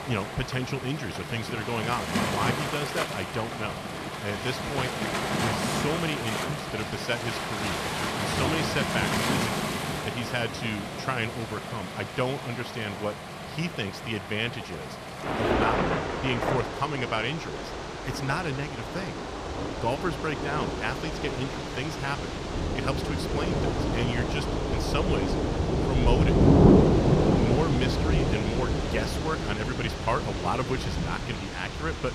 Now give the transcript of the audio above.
you know, potential injuries or things that are going on, and why he does that, I don't know. At this point with so many injuries that have beset his career and so many setbacks physically that he's had to try and overcome, I don't understand what he thinks the advantage is of not being forthcoming about injuries it's not a negative thing golfers break down athletes get injured things happen it helps to explain things and you're just in some ways promoting more mystery and more guesswork on everybody's part a lot of which is not going to be accurate but